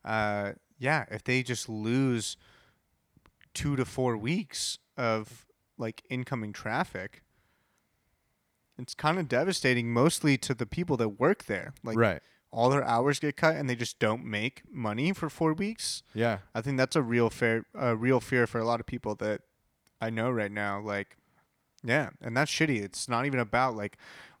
uh, yeah if they just lose two to four weeks of like incoming traffic it's kind of devastating mostly to the people that work there like right all their hours get cut and they just don't make money for four weeks. Yeah. I think that's a real fear a real fear for a lot of people that I know right now. Like, yeah, and that's shitty. It's not even about like